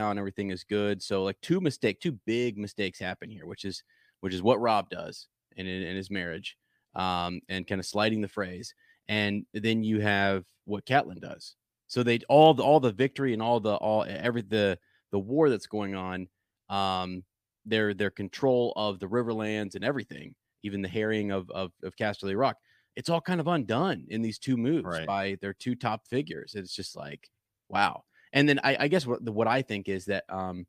and everything is good. So, like two mistake, two big mistakes happen here, which is which is what Rob does in in, in his marriage, um, and kind of sliding the phrase, and then you have. What Catelyn does, so they all the all the victory and all the all every the the war that's going on, um, their their control of the Riverlands and everything, even the harrying of of of Casterly Rock, it's all kind of undone in these two moves right. by their two top figures. It's just like, wow. And then I I guess what what I think is that um,